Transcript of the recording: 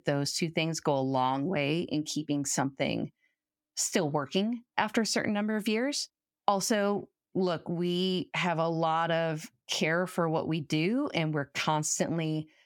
those two things go a long way in keeping something still working after a certain number of years. Also, look, we have a lot of care for what we do and we're constantly